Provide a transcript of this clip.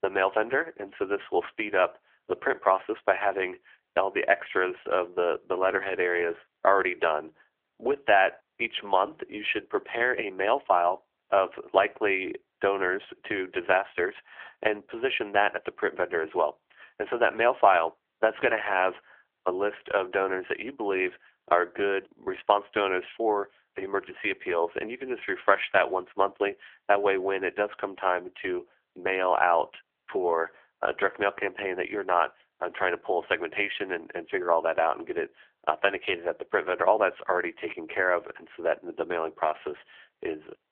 the mail vendor. And so this will speed up the print process by having all the extras of the the letterhead areas already done. With that, each month you should prepare a mail file of likely donors to disasters and position that at the print vendor as well. And so that mail file, that's going to have a list of donors that you believe are good response donors for the emergency appeals. And you can just refresh that once monthly. That way when it does come time to mail out for a direct mail campaign that you're not um, trying to pull a segmentation and, and figure all that out and get it authenticated at the print vendor. All that's already taken care of. And so that the mailing process is